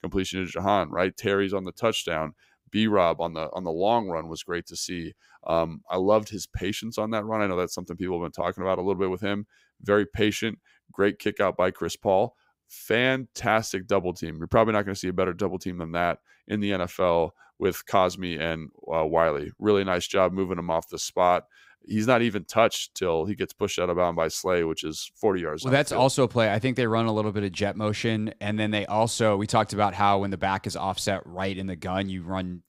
completion to Jahan. Right? Terry's on the touchdown. B Rob on the on the long run was great to see. Um, I loved his patience on that run. I know that's something people have been talking about a little bit with him. Very patient. Great kick out by Chris Paul. Fantastic double team. You're probably not going to see a better double team than that in the NFL with Cosme and uh, Wiley. Really nice job moving him off the spot. He's not even touched till he gets pushed out of bounds by Slay, which is 40 yards. Well, that's field. also a play. I think they run a little bit of jet motion. And then they also, we talked about how when the back is offset right in the gun, you run